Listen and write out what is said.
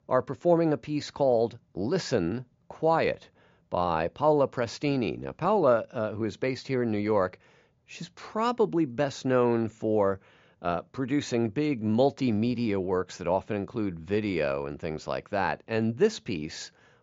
are performing a piece called "Listen Quiet" by Paola Prestini. Now, Paola, uh, who is based here in New York, she's probably best known for. Uh, producing big multimedia works that often include video and things like that. And this piece,